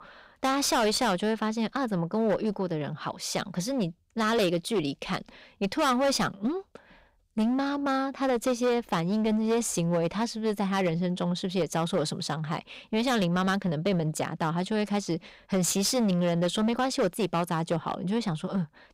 ，大家笑一笑就会发现啊，怎么跟我遇过的人好像？可是你拉了一个距离看，你突然会想，嗯。林妈妈她的这些反应跟这些行为，她是不是在她人生中是不是也遭受了什么伤害？因为像林妈妈可能被门夹到，她就会开始很息事宁人的说：“没关系，我自己包扎就好。”你就会想说：“嗯、呃